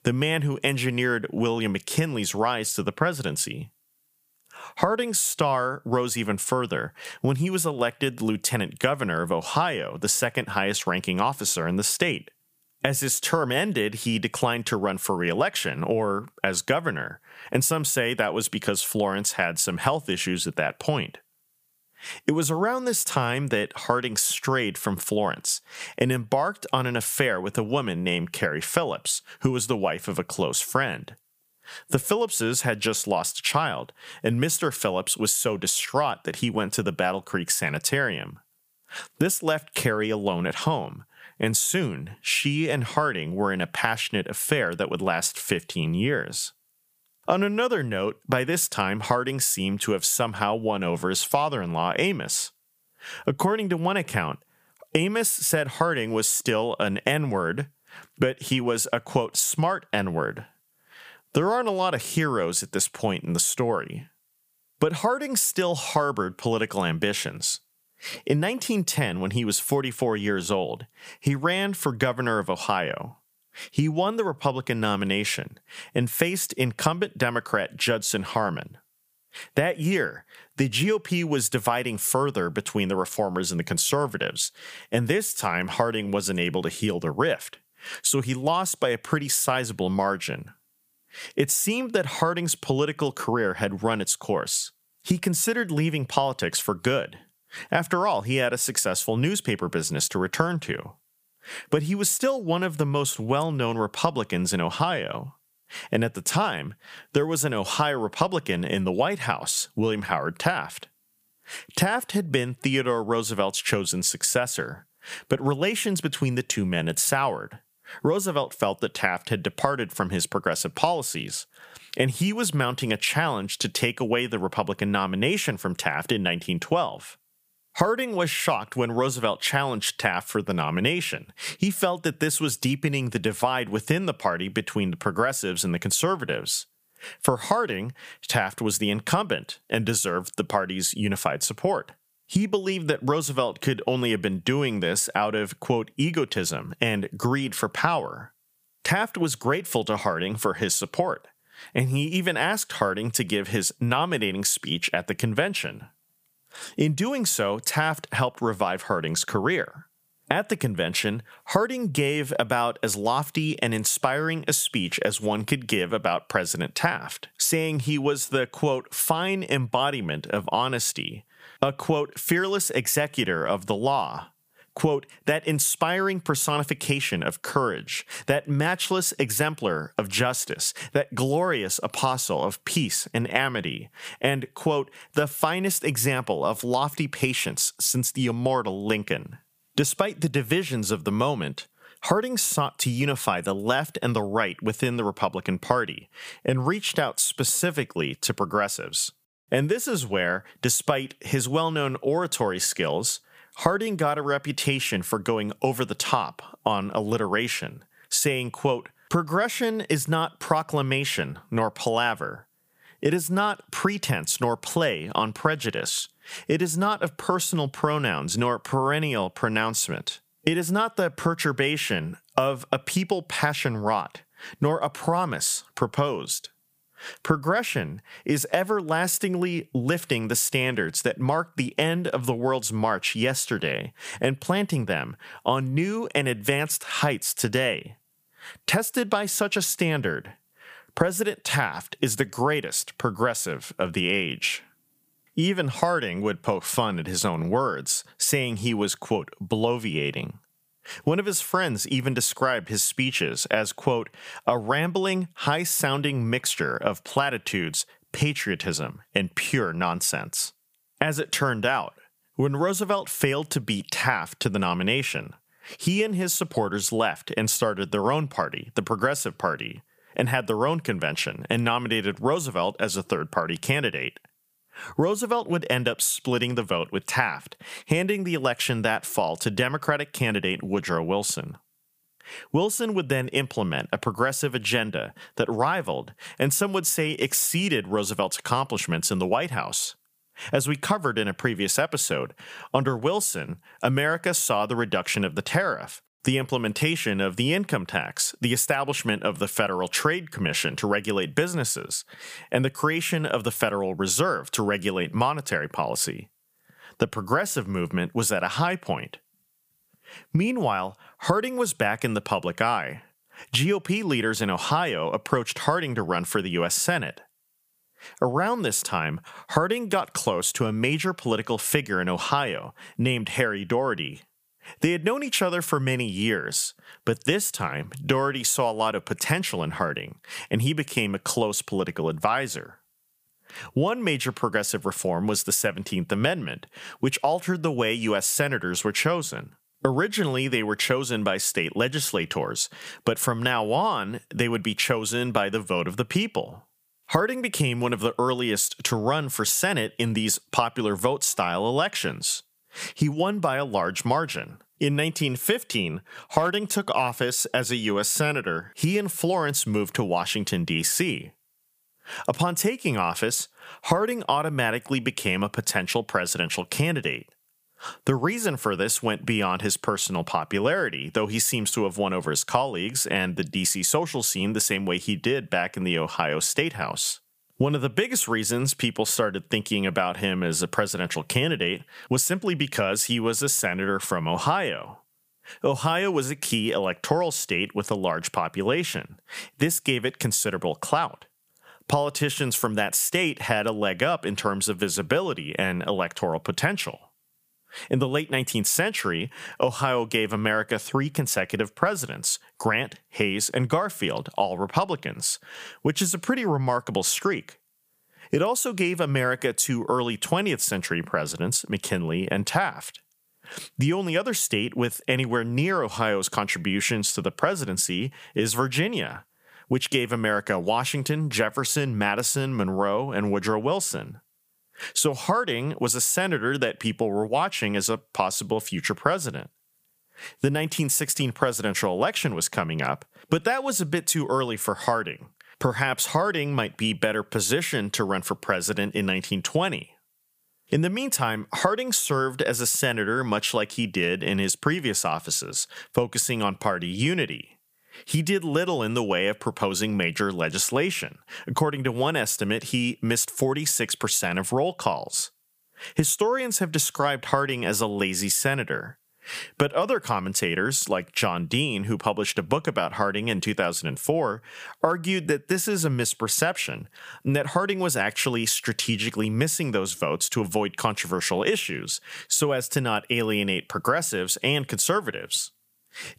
the man who engineered William McKinley's rise to the presidency. Harding's star rose even further when he was elected lieutenant governor of Ohio, the second highest-ranking officer in the state. As his term ended, he declined to run for re-election or as governor, and some say that was because Florence had some health issues at that point. It was around this time that Harding strayed from Florence and embarked on an affair with a woman named Carrie Phillips, who was the wife of a close friend. The Phillipses had just lost a child, and Mr. Phillips was so distraught that he went to the Battle Creek Sanitarium. This left Carrie alone at home, and soon she and Harding were in a passionate affair that would last fifteen years. On another note, by this time Harding seemed to have somehow won over his father in law, Amos. According to one account, Amos said Harding was still an N word, but he was a quote, smart N word. There aren't a lot of heroes at this point in the story. But Harding still harbored political ambitions. In 1910, when he was 44 years old, he ran for governor of Ohio he won the republican nomination and faced incumbent democrat judson harmon that year the gop was dividing further between the reformers and the conservatives and this time harding wasn't able to heal the rift so he lost by a pretty sizable margin. it seemed that harding's political career had run its course he considered leaving politics for good after all he had a successful newspaper business to return to. But he was still one of the most well known Republicans in Ohio. And at the time, there was an Ohio Republican in the White House, William Howard Taft. Taft had been Theodore Roosevelt's chosen successor, but relations between the two men had soured. Roosevelt felt that Taft had departed from his progressive policies, and he was mounting a challenge to take away the Republican nomination from Taft in 1912 harding was shocked when roosevelt challenged taft for the nomination. he felt that this was deepening the divide within the party between the progressives and the conservatives. for harding, taft was the incumbent and deserved the party's unified support. he believed that roosevelt could only have been doing this out of quote, "egotism" and "greed for power." taft was grateful to harding for his support, and he even asked harding to give his nominating speech at the convention. In doing so, Taft helped revive Harding's career. At the convention, Harding gave about as lofty and inspiring a speech as one could give about President Taft, saying he was the, quote, fine embodiment of honesty, a, quote, fearless executor of the law. Quote, that inspiring personification of courage, that matchless exemplar of justice, that glorious apostle of peace and amity, and, quote, the finest example of lofty patience since the immortal Lincoln. Despite the divisions of the moment, Harding sought to unify the left and the right within the Republican Party and reached out specifically to progressives. And this is where, despite his well known oratory skills, Harding got a reputation for going over the top on alliteration, saying, quote, Progression is not proclamation nor palaver. It is not pretense nor play on prejudice. It is not of personal pronouns nor perennial pronouncement. It is not the perturbation of a people passion wrought, nor a promise proposed. Progression is everlastingly lifting the standards that marked the end of the world's march yesterday and planting them on new and advanced heights today. Tested by such a standard, President Taft is the greatest progressive of the age. Even Harding would poke fun at his own words, saying he was, quote, bloviating. One of his friends even described his speeches as, quote, a rambling, high sounding mixture of platitudes. Patriotism and pure nonsense. As it turned out, when Roosevelt failed to beat Taft to the nomination, he and his supporters left and started their own party, the Progressive Party, and had their own convention and nominated Roosevelt as a third party candidate. Roosevelt would end up splitting the vote with Taft, handing the election that fall to Democratic candidate Woodrow Wilson. Wilson would then implement a progressive agenda that rivaled and some would say exceeded Roosevelt's accomplishments in the White House. As we covered in a previous episode, under Wilson, America saw the reduction of the tariff, the implementation of the income tax, the establishment of the Federal Trade Commission to regulate businesses, and the creation of the Federal Reserve to regulate monetary policy. The progressive movement was at a high point. Meanwhile, Harding was back in the public eye. GOP leaders in Ohio approached Harding to run for the U.S. Senate. Around this time, Harding got close to a major political figure in Ohio named Harry Doherty. They had known each other for many years, but this time, Doherty saw a lot of potential in Harding, and he became a close political advisor. One major progressive reform was the 17th Amendment, which altered the way U.S. Senators were chosen. Originally, they were chosen by state legislators, but from now on, they would be chosen by the vote of the people. Harding became one of the earliest to run for Senate in these popular vote style elections. He won by a large margin. In 1915, Harding took office as a U.S. Senator. He and Florence moved to Washington, D.C. Upon taking office, Harding automatically became a potential presidential candidate. The reason for this went beyond his personal popularity, though he seems to have won over his colleagues and the DC. social scene the same way he did back in the Ohio State House. One of the biggest reasons people started thinking about him as a presidential candidate was simply because he was a senator from Ohio. Ohio was a key electoral state with a large population. This gave it considerable clout. Politicians from that state had a leg up in terms of visibility and electoral potential. In the late 19th century, Ohio gave America three consecutive presidents, Grant, Hayes, and Garfield, all Republicans, which is a pretty remarkable streak. It also gave America two early 20th century presidents, McKinley and Taft. The only other state with anywhere near Ohio's contributions to the presidency is Virginia, which gave America Washington, Jefferson, Madison, Monroe, and Woodrow Wilson. So, Harding was a senator that people were watching as a possible future president. The 1916 presidential election was coming up, but that was a bit too early for Harding. Perhaps Harding might be better positioned to run for president in 1920. In the meantime, Harding served as a senator much like he did in his previous offices, focusing on party unity. He did little in the way of proposing major legislation. According to one estimate, he missed 46% of roll calls. Historians have described Harding as a lazy senator. But other commentators, like John Dean, who published a book about Harding in 2004, argued that this is a misperception, and that Harding was actually strategically missing those votes to avoid controversial issues, so as to not alienate progressives and conservatives